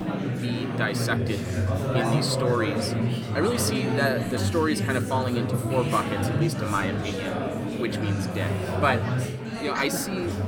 be dissected in these stories i really see that the stories kind of falling into four buckets at least to my opinion which means dick but you know i see